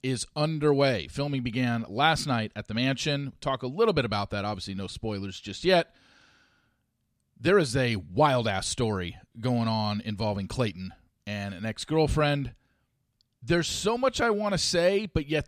is underway. Filming began last night at the mansion. Talk a little bit about that. Obviously no spoilers just yet. There is a wild ass story going on involving Clayton and an ex-girlfriend. There's so much I want to say, but yet